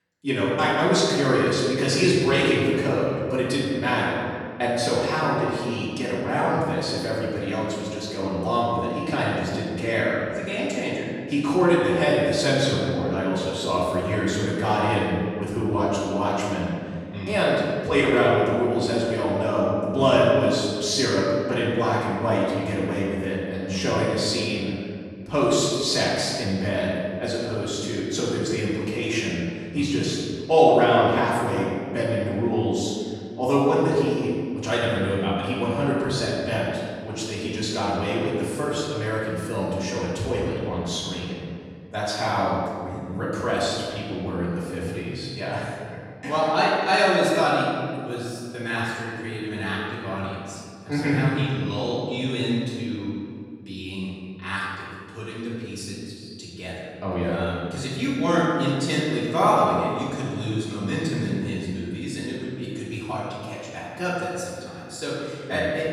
you know, I, I was curious because he is breaking the code, but it didn't matter. And so, how did he get around this? If everybody else was just going along with it, he kind of just didn't care. He's a game changer. He courted the head of the censor board. I also saw for years, sort of got in with who watched the Watchmen, mm. and played around with the rules. As we all know, the blood mm-hmm. was syrup, but in black and white, you get away with it. And mm-hmm. showing a scene post sex in bed, as opposed to so there's the implication. He's mm-hmm. just all around halfway bending the rules. Although one that he which I never knew about, but he 100% bent, which they, he just got away with. The first American film to show a toilet on screen. That's how really? repressed people were in the uh-huh. 50s. Yeah. well, I, I always thought he was the master creative and active audience. And somehow mm-hmm. he lulled you into being. Active putting the pieces together. Oh yeah, because um, if you weren't intently following it, you could lose momentum in his movies, and it would it could be hard to catch back up. That sometimes, so right. uh,